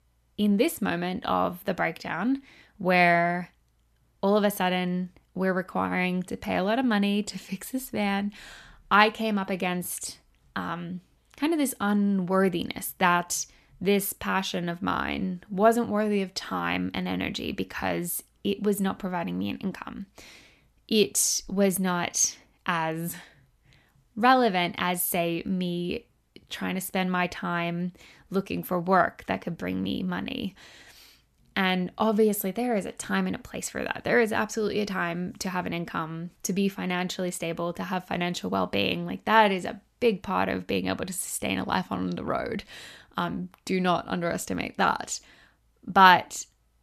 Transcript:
in this moment of the breakdown, where all of a sudden we're requiring to pay a lot of money to fix this van, I came up against um, kind of this unworthiness that. This passion of mine wasn't worthy of time and energy because it was not providing me an income. It was not as relevant as, say, me trying to spend my time looking for work that could bring me money. And obviously, there is a time and a place for that. There is absolutely a time to have an income, to be financially stable, to have financial well being. Like, that is a big part of being able to sustain a life on the road. Um, do not underestimate that. But